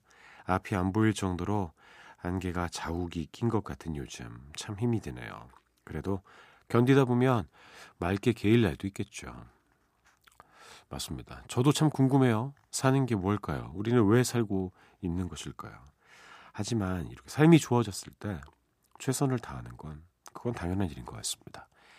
앞이 안 보일 정도로 안개가 자욱이 낀것 같은 요즘. 참 힘이 드네요. 그래도 견디다 보면 맑게 개일 날도 있겠죠. 맞습니다. 저도 참 궁금해요. 사는 게 뭘까요? 우리는 왜 살고 있는 것일까요? 하지만, 이렇게 삶이 좋아졌을 때 최선을 다하는 건 그건 당연한 일인 것 같습니다.